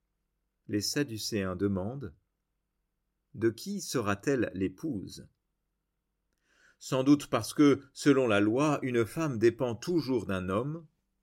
les sadducéens demandent de qui sera-t-elle l'épouse sans doute parce que selon la loi une femme dépend toujours d'un homme